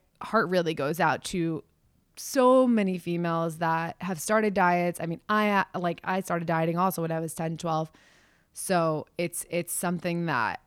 heart really goes out to so many females that have started diets i mean i like i started dieting also when i was 10 12 so it's it's something that